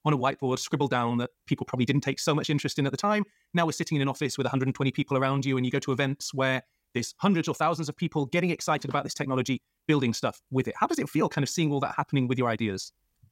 on a whiteboard scribbled down that people probably didn't take so much interest in at the time now we're sitting in an office with 120 people around you and you go to events where there's hundreds or thousands of people getting excited about this technology building stuff with it how does it feel kind of seeing all that happening with your ideas